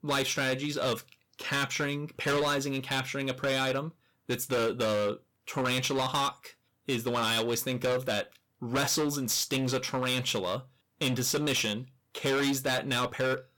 life strategies of capturing, paralyzing, and capturing a prey item. That's the, the tarantula hawk, is the one I always think of that wrestles and stings a tarantula into submission. Carries that now par-